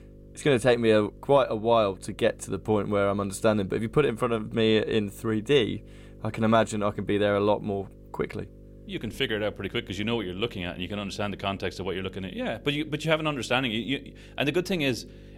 it's going to take me a, quite a while to get to the point where I'm understanding. But if you put it in front of me in 3D, I can imagine I can be there a lot more quickly you can figure it out pretty quick because you know what you're looking at and you can understand the context of what you're looking at. Yeah, but you, but you have an understanding. You, you, and the good thing is